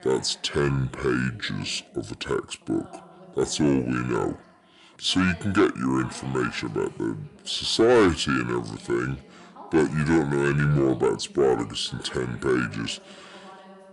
That's 10 pages of a textbook. That's all we know. So, you can get your information about the society and everything, but you don't know any more about Spartacus in 10 pages.